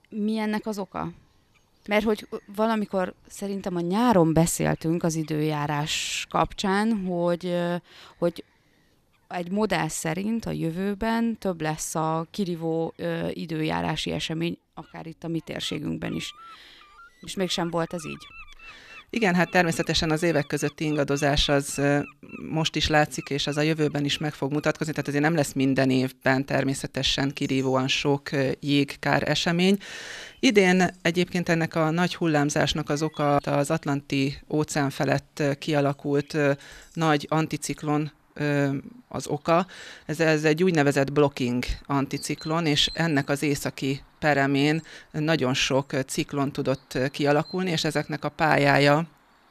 mi ennek az oka? Mert hogy valamikor szerintem a nyáron beszéltünk az időjárás kapcsán, hogy, hogy egy modell szerint a jövőben több lesz a kirívó időjárási esemény, akár itt a mi térségünkben is. És mégsem volt ez így. Igen, hát természetesen az évek közötti ingadozás az most is látszik, és ez a jövőben is meg fog mutatkozni, tehát azért nem lesz minden évben természetesen kirívóan sok jégkár esemény. Idén egyébként ennek a nagy hullámzásnak az oka az Atlanti óceán felett kialakult nagy anticiklon, az oka. Ez, ez egy úgynevezett blocking anticiklon, és ennek az északi peremén nagyon sok ciklon tudott kialakulni, és ezeknek a pályája,